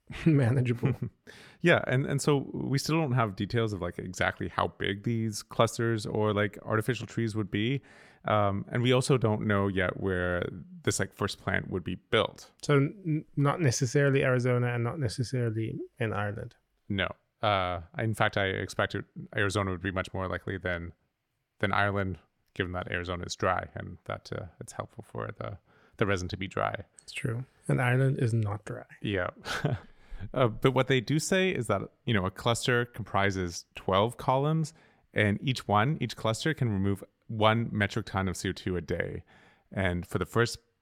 manageable. yeah, and and so we still don't have details of like exactly how big these clusters or like artificial trees would be. Um, and we also don't know yet where this like first plant would be built so n- not necessarily arizona and not necessarily in ireland no uh, in fact i expected arizona would be much more likely than than ireland given that arizona is dry and that uh, it's helpful for the the resin to be dry it's true and ireland is not dry yeah uh, but what they do say is that you know a cluster comprises 12 columns and each one each cluster can remove one metric ton of CO2 a day. And for the first